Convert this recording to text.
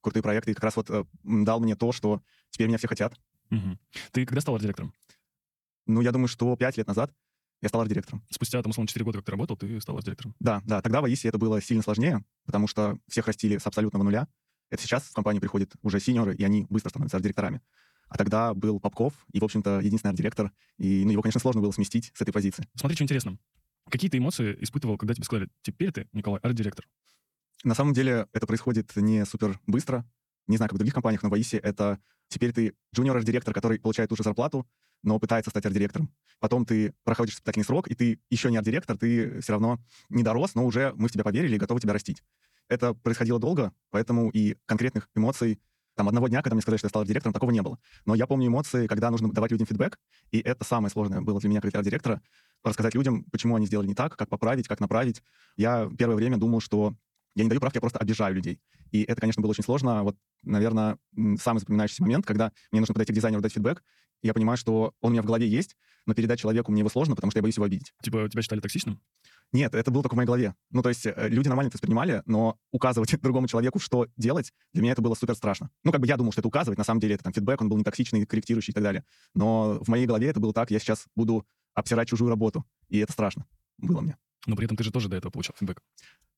крутые проекты. И как раз вот дал мне то, что теперь меня все хотят. Угу. Ты когда стал арт-директором? Ну, я думаю, что 5 лет назад я стал арт-директором. Спустя, там, условно, 4 года, как ты работал, ты стал арт-директором. Да, да. Тогда в АИСе это было сильно сложнее, потому что всех растили с абсолютного нуля. Это сейчас в компанию приходят уже синьоры, и они быстро становятся арт-директорами. А тогда был Попков, и, в общем-то, единственный арт-директор. И ну, его, конечно, сложно было сместить с этой позиции. Смотри, что интересно. Какие ты эмоции испытывал, когда тебе сказали, теперь ты, Николай, арт-директор? На самом деле это происходит не супер быстро. Не знаю, как в других компаниях, но в АИСе это теперь ты джуниор арт-директор, который получает ту же зарплату, но пытается стать арт-директором. Потом ты проходишь испытательный срок, и ты еще не арт-директор, ты все равно не дорос, но уже мы в тебя поверили и готовы тебя растить. Это происходило долго, поэтому и конкретных эмоций там одного дня, когда мне сказали, что я стал директором, такого не было. Но я помню эмоции, когда нужно давать людям фидбэк, и это самое сложное было для меня, как для арт-директора, рассказать людям, почему они сделали не так, как поправить, как направить. Я первое время думал, что я не даю правки, я просто обижаю людей. И это, конечно, было очень сложно. Вот, наверное, самый запоминающийся момент, когда мне нужно подойти к дизайнеру, дать фидбэк, и я понимаю, что он у меня в голове есть, но передать человеку мне его сложно, потому что я боюсь его обидеть. Типа тебя считали токсичным? Нет, это было только в моей голове. Ну, то есть люди нормально это воспринимали, но указывать другому человеку, что делать, для меня это было супер страшно. Ну, как бы я думал, что это указывать, на самом деле это там фидбэк, он был не токсичный, корректирующий и так далее. Но в моей голове это было так. Я сейчас буду обсирать чужую работу, и это страшно было мне. Но при этом ты же тоже до этого получал фидбэк.